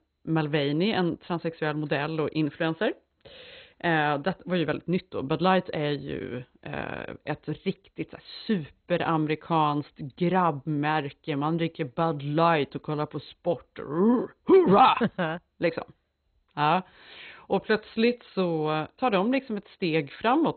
Malvaney, en transsexuell modell och influencer. Det var ju väldigt nytt då. Bud Light är ju ett riktigt superamerikanskt grabbmärke. Man dricker Light och kollar på sport. Hurra! liksom. ja. Och plötsligt så tar de liksom ett steg